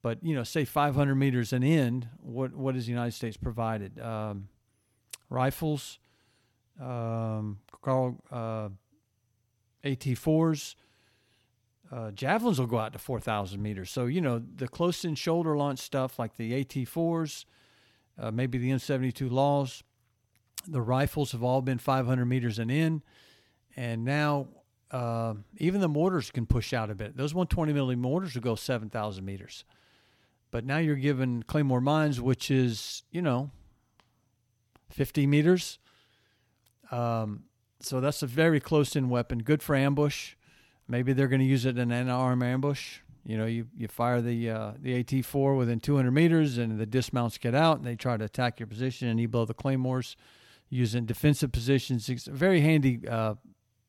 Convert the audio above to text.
But, you know, say 500 meters and end, what what is the United States provided? Um, rifles, um, call, uh, AT-4s, uh, Javelins will go out to 4,000 meters. So, you know, the close-in shoulder launch stuff like the AT-4s, uh, maybe the M-72 Laws, the rifles have all been 500 meters an in. And now uh, even the mortars can push out a bit. Those 120-millimeter mortars will go 7,000 meters but now you're given claymore mines which is you know 50 meters um, so that's a very close in weapon good for ambush maybe they're going to use it in an arm ambush you know you, you fire the, uh, the at4 within 200 meters and the dismounts get out and they try to attack your position and you blow the claymores using defensive positions it's a very handy uh,